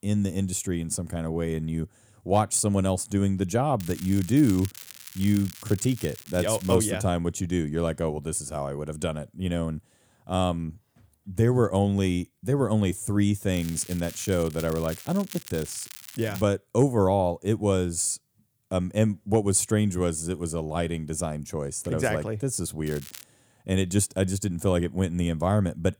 in the industry in some kind of way and you watch someone else doing the job that you do. You critique it. That's oh, most oh, yeah. of the time what you do. You're like, oh well, this is how I would have done it, you know. And um, there were only there were only three things in that show that I were like, I don't get this. Yeah. But overall, it was. Um, and what was strange was it was a lighting design choice that exactly. I was like, this is weird. And it just I just didn't feel like it went in the environment. But